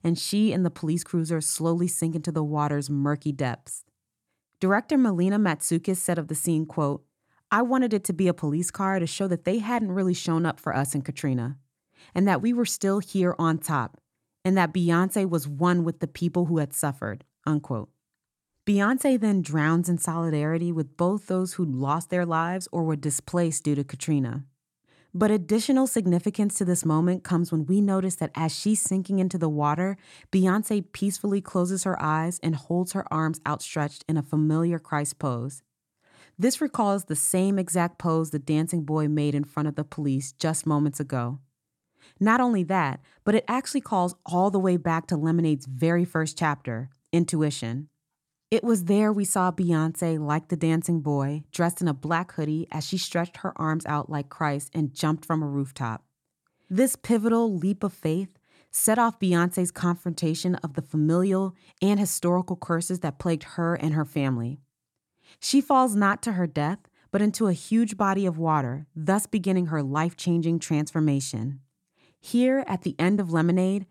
and she and the police cruiser slowly sink into the water’s murky depths. Director Melina Matsukis said of the scene quote, "I wanted it to be a police car to show that they hadn’t really shown up for us in Katrina, and that we were still here on top, and that Beyonce was one with the people who had suffered, unquote." Beyonce then drowns in solidarity with both those who'd lost their lives or were displaced due to Katrina. But additional significance to this moment comes when we notice that as she's sinking into the water, Beyonce peacefully closes her eyes and holds her arms outstretched in a familiar Christ pose. This recalls the same exact pose the dancing boy made in front of the police just moments ago. Not only that, but it actually calls all the way back to Lemonade's very first chapter Intuition. It was there we saw Beyonce, like the dancing boy, dressed in a black hoodie as she stretched her arms out like Christ and jumped from a rooftop. This pivotal leap of faith set off Beyonce's confrontation of the familial and historical curses that plagued her and her family. She falls not to her death, but into a huge body of water, thus beginning her life changing transformation. Here, at the end of Lemonade,